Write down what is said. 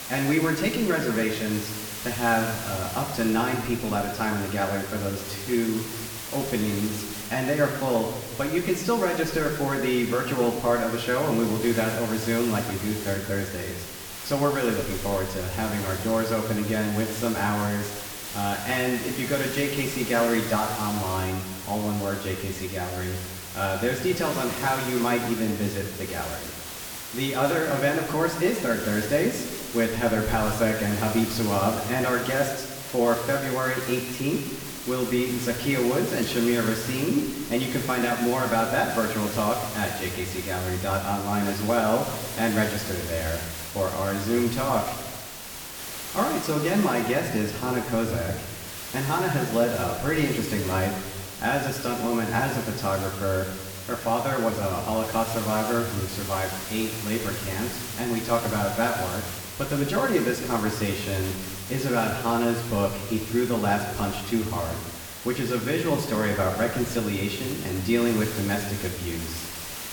and we were taking reservations to have uh, up to nine people at a time in the gallery for those two openings, and they are full. But you can still register for the virtual part of the show, and we will do that over Zoom like we do Third Thursdays. So we're really looking forward to having our doors open again with some hours. Uh, and if you go to jkcgallery.online, all one word, jkcgallery, uh, there's details on how you might even visit the gallery. The other event of course is third Thursdays with Heather Palasek and Habib Suab. and our guests for February 18th will be Zakia Woods and Shamir Racine and you can find out more about that virtual talk at jkcgallery.online as well and register there for our Zoom talk. All right, so again my guest is Hanna Kozak and Hanna has led a pretty interesting life as a stunt woman, as a photographer, her father was a Holocaust survivor who survived eight labor camps, and we talk about that work. But the majority of this conversation is about Hannah's book, He Threw the Last Punch Too Hard, which is a visual story about reconciliation and dealing with domestic abuse.